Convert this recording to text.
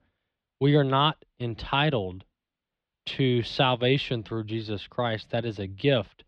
we are not entitled. To salvation through Jesus Christ, that is a gift